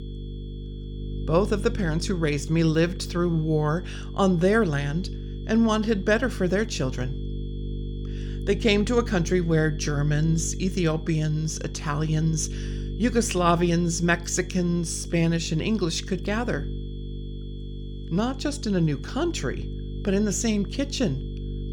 Both of the parents who raised me lived through war on their land and wanted better for their children they came to a country where germans ethiopians italians yugoslavians mexicans spanish and english could gather not just in a new country but in the same kitchen